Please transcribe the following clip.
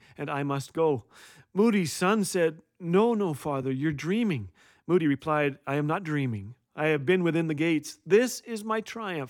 and I must go. Moody's son said, No, no, father, you're dreaming. Moody replied, I am not dreaming. I have been within the gates. This is my